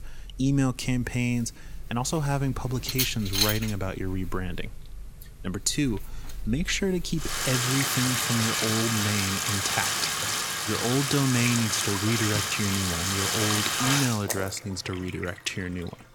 email campaigns, and also having publications writing about your rebranding. Number two, make sure to keep everything from your old name intact. Your old domain needs to redirect to your new one. Your old email address needs to redirect to your new one.